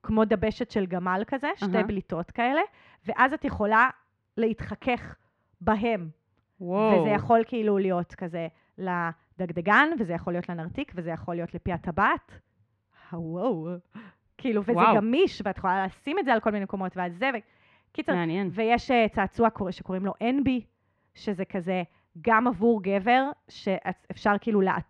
כמו דבשת של גמל כזה, uh-huh. שתי בליטות כאלה, ואז את יכולה להתחכך בהם, וואו. Wow. וזה יכול כאילו להיות כזה לדגדגן, וזה יכול להיות לנרתיק, וזה יכול להיות לפי הטבעת, הוואו, wow. כאילו, וזה wow. גמיש, ואת יכולה לשים את זה על כל מיני מקומות, ועל זה, קיצר, מעניין. ויש צעצוע שקוראים לו NB, שזה כזה גם עבור גבר שאפשר כאילו